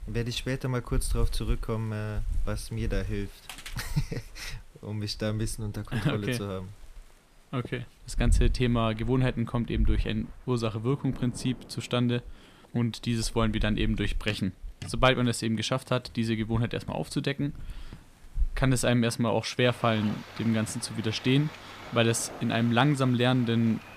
Werde ich später mal kurz darauf zurückkommen, äh, was mir da hilft, um mich da ein bisschen unter Kontrolle okay. zu haben. Okay. Das ganze Thema Gewohnheiten kommt eben durch ein Ursache-Wirkung-Prinzip zustande und dieses wollen wir dann eben durchbrechen. Sobald man es eben geschafft hat, diese Gewohnheit erstmal aufzudecken, kann es einem erstmal auch schwer fallen, dem Ganzen zu widerstehen, weil es in einem langsam lernenden